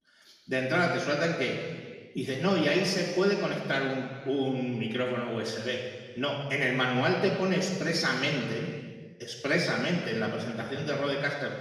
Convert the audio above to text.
De entrada te sueltan que, dice, no, y ahí se puede conectar un, un micrófono USB. No, en el manual te pone expresamente, expresamente, en la presentación de Rodecaster